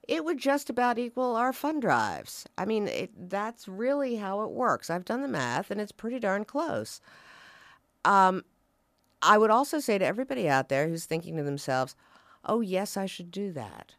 it would just about equal our fund drives i mean it, that's really how it works i've done the math and it's pretty darn close um I would also say to everybody out there who's thinking to themselves, oh, yes, I should do that.